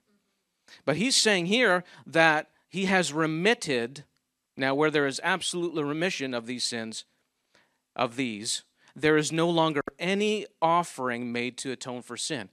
But he's saying here that he has remitted now where there is absolutely remission of these sins of these there is no longer any offering made to atone for sin.